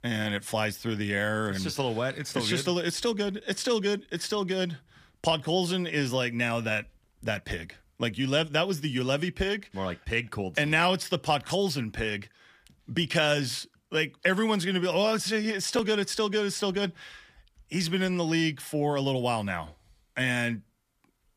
and it flies through the air it's and just a little wet it's still, it's, just a little, it's still good it's still good it's still good Pod Colson is like now that that pig like you that was the Levi pig more like pig Colson and skin. now it's the Pod Colson pig because like everyone's going to be like, oh it's, it's still good it's still good it's still good he's been in the league for a little while now and